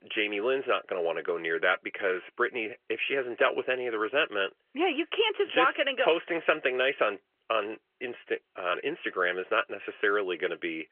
Jamie Lynn's not gonna want to go near that because Brittany, if she hasn't dealt with any of the resentment, yeah, you can't just, just, walk just in and go posting something nice on on Insta- on Instagram is not necessarily gonna be